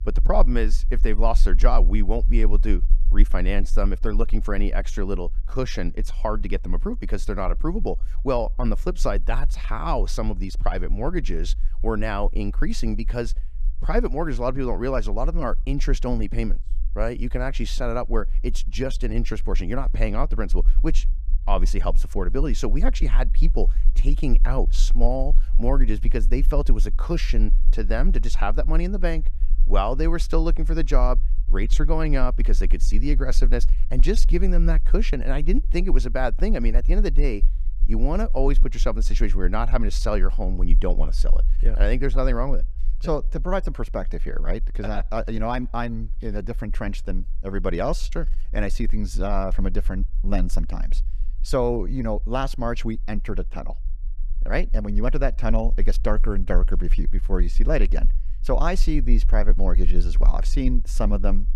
But the problem is if they've lost their job we won't be able to refinance them if they're looking for any extra little cushion it's hard to get them approved because they're not approvable. Well, on the flip side that's how some of these private mortgages were now increasing because private mortgages a lot of people don't realize a lot of them are interest only payments, right? You can actually set it up where it's just an interest portion. You're not paying off the principal, which obviously helps affordability. So we actually had people taking out small mortgages because they felt it was a cushion to them to just have that money in the bank while they were still looking for the job rates are going up because they could see the aggressiveness and just giving them that cushion. And I didn't think it was a bad thing. I mean, at the end of the day, you want to always put yourself in a situation where you're not having to sell your home when you don't want to sell it. Yeah. And I think there's nothing wrong with it. So yeah. to provide some perspective here, right? Because uh-huh. I, uh, you know, I'm, I'm in a different trench than everybody else. Sure. And I see things uh, from a different lens sometimes. So, you know, last March we entered a tunnel, right? And when you enter that tunnel, it gets darker and darker before you see light again. So, I see these private mortgages as well. I've seen some of them